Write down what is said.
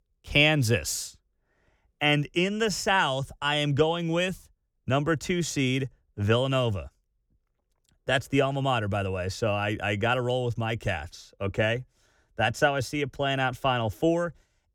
kansas and in the south i am going with number two seed villanova that's the alma mater by the way so i, I got to roll with my cats okay that's how i see it playing out final four